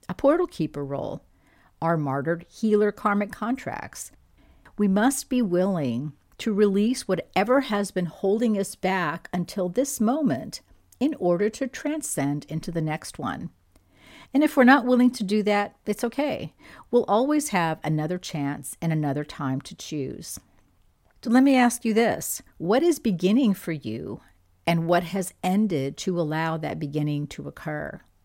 a portal keeper role, our martyred healer karmic contracts. We must be willing. To release whatever has been holding us back until this moment in order to transcend into the next one. And if we're not willing to do that, it's okay. We'll always have another chance and another time to choose. So let me ask you this what is beginning for you and what has ended to allow that beginning to occur?